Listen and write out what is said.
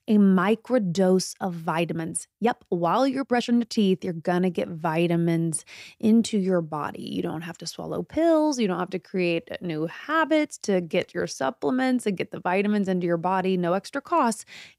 a microdose of vitamins. Yep, while you're brushing your teeth, you're gonna get vitamins into your body. You don't have to swallow pills, you don't have to create new habits to get your supplements and get the vitamins into your body, no extra costs.